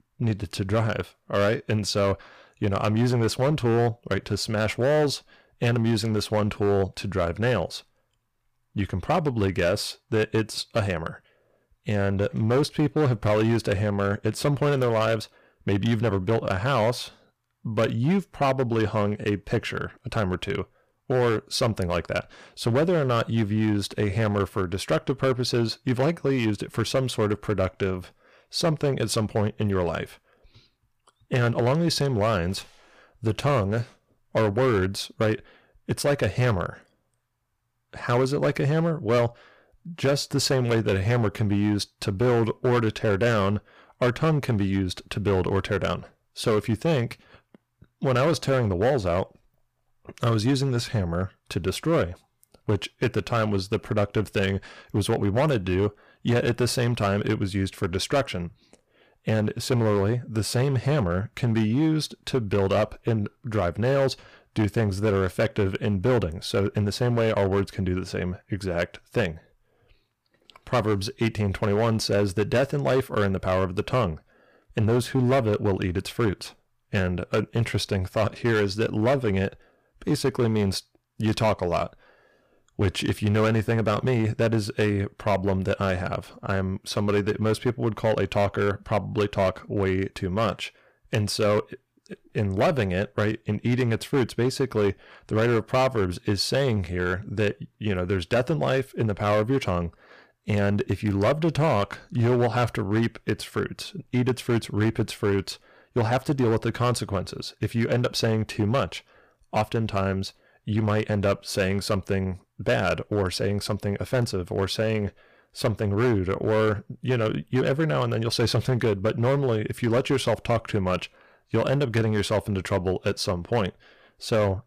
needed to drive. All right. And so. You know, I'm using this one tool, right, to smash walls, and I'm using this one tool to drive nails. You can probably guess that it's a hammer. And most people have probably used a hammer at some point in their lives. Maybe you've never built a house, but you've probably hung a picture a time or two or something like that. So, whether or not you've used a hammer for destructive purposes, you've likely used it for some sort of productive something at some point in your life. And along these same lines, the tongue, our words, right? It's like a hammer. How is it like a hammer? Well, just the same way that a hammer can be used to build or to tear down, our tongue can be used to build or tear down. So if you think, when I was tearing the walls out, I was using this hammer to destroy, which at the time was the productive thing, it was what we wanted to do, yet at the same time, it was used for destruction and similarly the same hammer can be used to build up and drive nails do things that are effective in building so in the same way our words can do the same exact thing proverbs 18:21 says that death and life are in the power of the tongue and those who love it will eat its fruits and an interesting thought here is that loving it basically means you talk a lot which, if you know anything about me, that is a problem that I have. I'm somebody that most people would call a talker, probably talk way too much. And so, in loving it, right, in eating its fruits, basically, the writer of Proverbs is saying here that, you know, there's death and life in the power of your tongue. And if you love to talk, you will have to reap its fruits. Eat its fruits, reap its fruits. You'll have to deal with the consequences. If you end up saying too much, oftentimes you might end up saying something. Bad or saying something offensive or saying something rude, or you know, you every now and then you'll say something good, but normally if you let yourself talk too much, you'll end up getting yourself into trouble at some point. So